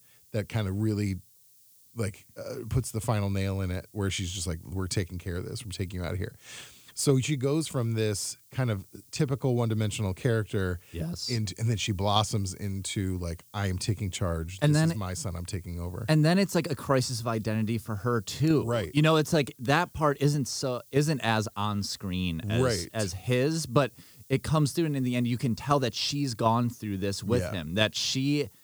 That kind of really, like, uh, puts the final nail in it. Where she's just like, "We're taking care of this. We're taking you out of here." So she goes from this kind of typical one-dimensional character, yes, into, and then she blossoms into like, "I am taking charge. And this then, is my son. I'm taking over." And then it's like a crisis of identity for her too, right? You know, it's like that part isn't so isn't as on screen as, right. as his, but it comes through. And in the end, you can tell that she's gone through this with yeah. him. That she.